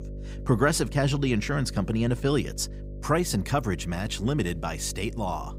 Progressive Casualty Insurance Company and Affiliates. Price and coverage match limited by state law.